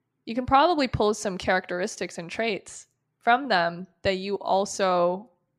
You can probably pull some characteristics and traits from them that you also